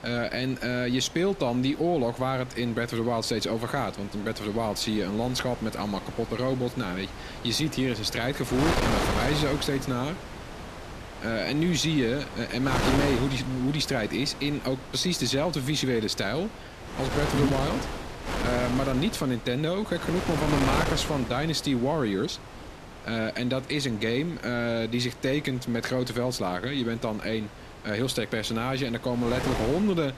Uh, en uh, je speelt dan die oorlog waar het in Breath of the Wild steeds over gaat. Want in Breath of the Wild zie je een landschap met allemaal kapotte robots. Nou, je, je ziet hier is een strijd gevoerd en daar verwijzen ze ook steeds naar. Uh, en nu zie je uh, en maak je mee hoe die, hoe die strijd is... in ook precies dezelfde visuele stijl als Breath of the Wild. Uh, maar dan niet van Nintendo, gek genoeg, maar van de makers van Dynasty Warriors... Uh, en dat is een game uh, die zich tekent met grote veldslagen. Je bent dan één uh, heel sterk personage en er komen letterlijk honderden